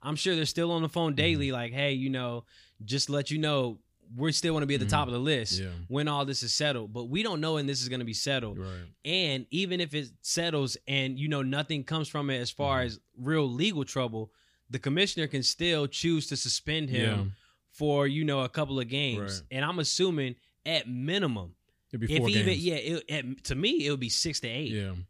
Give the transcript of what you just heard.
i'm sure they're still on the phone daily mm-hmm. like hey you know just let you know we still want to be at the mm-hmm. top of the list yeah. when all this is settled but we don't know when this is going to be settled right. and even if it settles and you know nothing comes from it as far mm-hmm. as real legal trouble the commissioner can still choose to suspend him yeah. for you know a couple of games right. and i'm assuming at minimum It'd be four if games. even yeah it, at, to me it would be 6 to 8 yeah